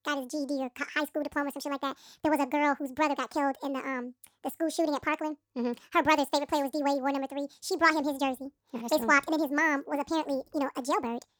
got his GED or high school diploma or some shit like that. There was a girl whose brother got killed in the um, the school shooting at Parkland. Mm-hmm. Her brother's favorite player was D Wade. He wore number three. She brought him his jersey. Yeah, they cool. swapped. And then his mom was apparently, you know, a jailbird,